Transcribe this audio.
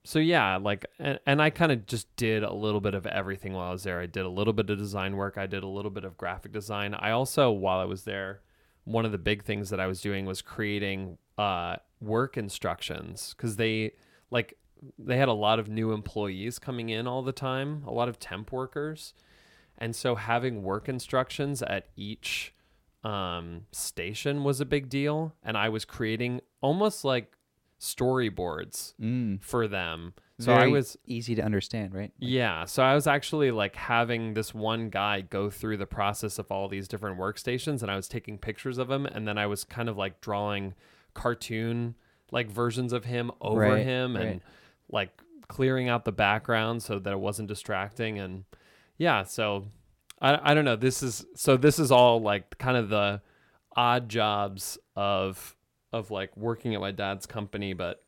so yeah like and, and i kind of just did a little bit of everything while i was there i did a little bit of design work i did a little bit of graphic design i also while i was there one of the big things that i was doing was creating uh, work instructions because they like they had a lot of new employees coming in all the time a lot of temp workers and so, having work instructions at each um, station was a big deal, and I was creating almost like storyboards mm. for them. So Very I was easy to understand, right? Like, yeah. So I was actually like having this one guy go through the process of all these different workstations, and I was taking pictures of him, and then I was kind of like drawing cartoon like versions of him over right, him, and right. like clearing out the background so that it wasn't distracting and. Yeah. So I, I don't know. This is, so this is all like kind of the odd jobs of, of like working at my dad's company, but